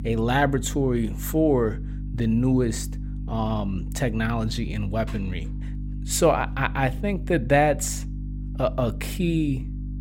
a laboratory for the newest um, technology and weaponry. So I, I, I think that that's a, a key